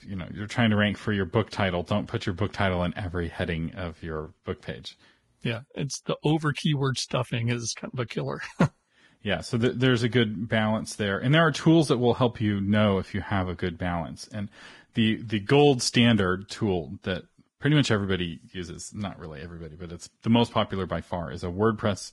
you know, you're trying to rank for your book title, don't put your book title in every heading of your book page. Yeah. It's the over keyword stuffing is kind of a killer. Yeah, so th- there's a good balance there. And there are tools that will help you know if you have a good balance. And the the gold standard tool that pretty much everybody uses, not really everybody, but it's the most popular by far, is a WordPress